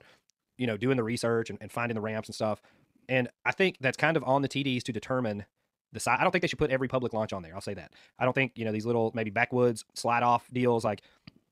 you know, doing the research and, and finding the ramps and stuff. And I think that's kind of on the TDs to determine the site. I don't think they should put every public launch on there. I'll say that. I don't think you know these little maybe backwoods slide off deals. Like